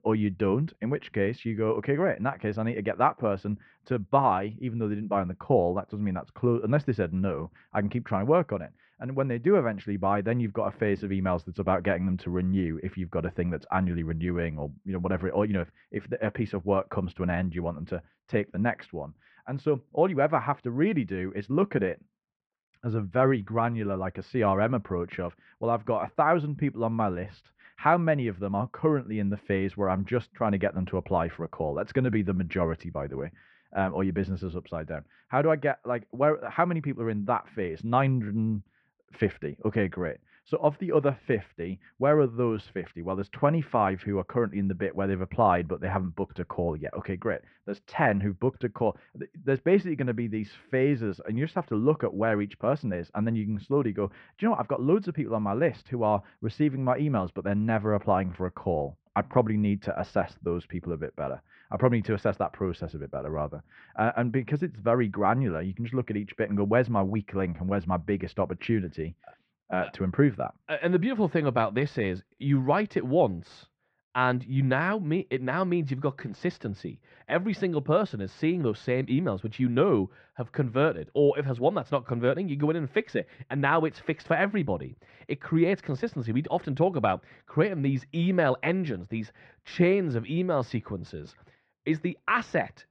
or you don't in which case you go okay great in that case i need to get that person to buy even though they didn't buy on the call that doesn't mean that's close unless they said no i can keep trying to work on it and when they do eventually buy then you've got a phase of emails that's about getting them to renew if you've got a thing that's annually renewing or you know whatever it, or you know if, if the, a piece of work comes to an end you want them to take the next one and so all you ever have to really do is look at it as a very granular, like a CRM approach of, well, I've got a thousand people on my list. How many of them are currently in the phase where I'm just trying to get them to apply for a call? That's going to be the majority, by the way. Um, or your business is upside down. How do I get like where? How many people are in that phase? Nine 900- hundred. 50 okay great so of the other 50 where are those 50 well there's 25 who are currently in the bit where they've applied but they haven't booked a call yet okay great there's 10 who booked a call there's basically going to be these phases and you just have to look at where each person is and then you can slowly go do you know what i've got loads of people on my list who are receiving my emails but they're never applying for a call I'd probably need to assess those people a bit better. I'd probably need to assess that process a bit better rather. Uh, and because it's very granular, you can just look at each bit and go where's my weak link and where's my biggest opportunity uh, to improve that. And the beautiful thing about this is you write it once and you now me- it now means you've got consistency. Every single person is seeing those same emails, which you know have converted, or if there's one that's not converting, you go in and fix it, and now it's fixed for everybody. It creates consistency. We often talk about creating these email engines, these chains of email sequences. Is the asset